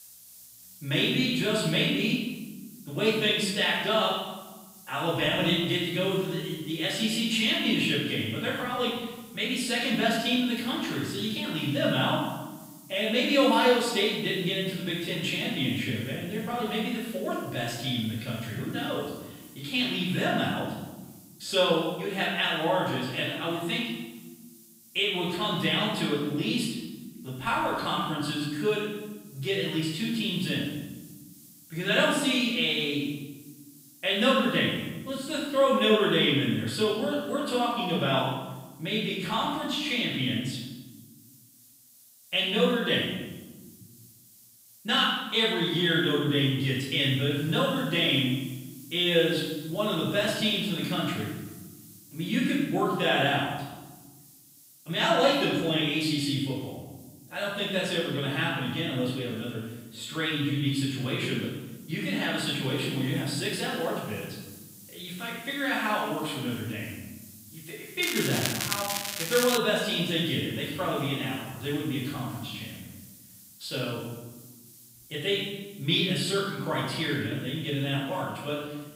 maybe just maybe the way things stacked up alabama didn't get to go into the, the sec championship game but they're probably maybe second best team in the country so you can't leave them out and maybe ohio state didn't get into the big ten championship and they're probably maybe the fourth best team in the country who knows you can't leave them out so, you'd have at larges and I would think it would come down to at least the power conferences could get at least two teams in. Because I don't see a and Notre Dame. Let's just throw Notre Dame in there. So we're we're talking about maybe conference champions and Notre Dame. Not every year Notre Dame gets in, but if Notre Dame is one of the best teams in the country i mean you could work that out i mean i like them playing acc football i don't think that's ever going to happen again unless we have another strange unique situation but you could have a situation where you have six at-large bids you fi- figure out how it works for notre dame you f- figure that out how if they're one of the best teams they get in they could probably be an at-large they wouldn't be a conference champion so if they meet a certain criteria they can get an at-large but